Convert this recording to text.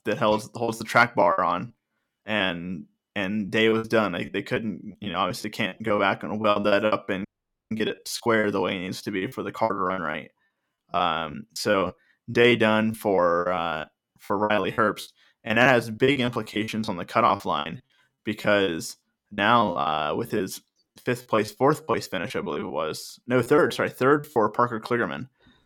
that holds holds the track bar on. and And day was done; like they couldn't, you know, obviously can't go back and weld that up and get it square the way it needs to be for the car to run right. Um, so day done for uh, for Riley Herbst and that has big implications on the cutoff line, because now uh, with his fifth place, fourth place finish, I believe it was no third, sorry third for Parker Kligerman,